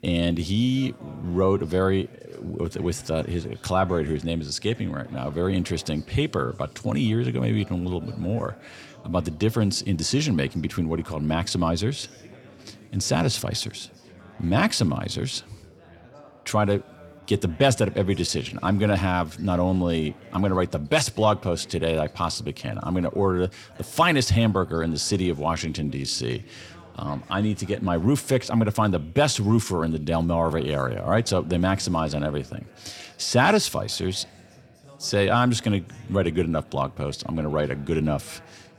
and he wrote a very, with, with uh, his collaborator whose name is escaping right now, a very interesting paper about 20 years ago, maybe even a little bit more, about the difference in decision making between what he called maximizers and satisficers. Maximizers try to get the best out of every decision. I'm going to have not only, I'm going to write the best blog post today that I possibly can, I'm going to order the finest hamburger in the city of Washington, D.C. Um, I need to get my roof fixed. I'm gonna find the best roofer in the Del Marve area. All right. So they maximize on everything. Satisficers say, I'm just gonna write a good enough blog post. I'm gonna write a good enough,